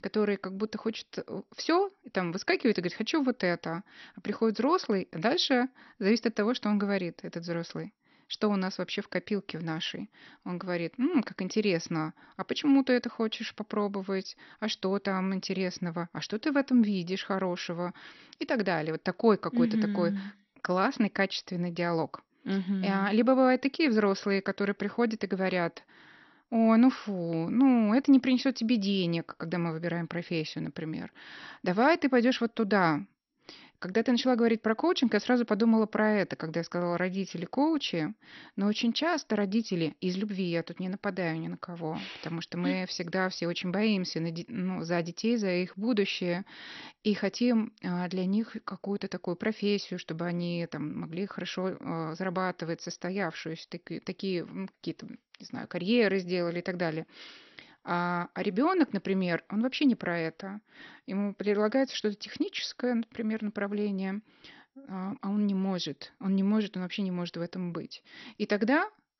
который как будто хочет все, там выскакивает и говорит, хочу вот это. А приходит взрослый, а дальше зависит от того, что он говорит, этот взрослый, что у нас вообще в копилке в нашей. Он говорит, «М-м, как интересно, а почему ты это хочешь попробовать, а что там интересного, а что ты в этом видишь хорошего и так далее. Вот такой какой-то mm-hmm. такой классный, качественный диалог. Mm-hmm. Либо бывают такие взрослые, которые приходят и говорят, о, ну фу, ну это не принесет тебе денег, когда мы выбираем профессию, например. Давай ты пойдешь вот туда. Когда ты начала говорить про коучинг, я сразу подумала про это, когда я сказала ⁇ родители-коучи ⁇ Но очень часто родители, из любви я тут не нападаю ни на кого, потому что мы всегда все очень боимся ну, за детей, за их будущее, и хотим для них какую-то такую профессию, чтобы они там, могли хорошо зарабатывать, состоявшуюся, такие какие-то не знаю карьеры сделали и так далее а ребенок например он вообще не про это ему предлагается что-то техническое например направление а он не может он не может он вообще не может в этом быть и тогда